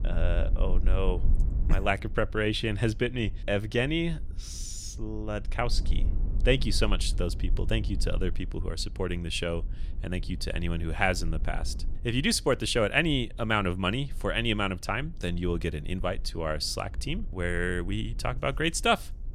uh oh no, my lack of preparation has bit me. Evgeny Sladkowski. Thank you so much to those people. Thank you to other people who are supporting the show. And thank you to anyone who has in the past. If you do support the show at any amount of money for any amount of time, then you will get an invite to our Slack team where we talk about great stuff.